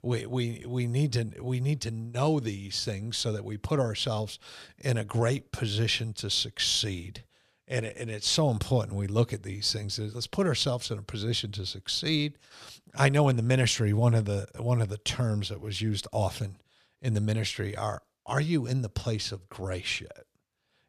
we we need to we need to know these things so that we put ourselves in a great position to succeed. And, it, and it's so important we look at these things is let's put ourselves in a position to succeed. I know in the ministry one of the one of the terms that was used often in the ministry are are you in the place of grace yet?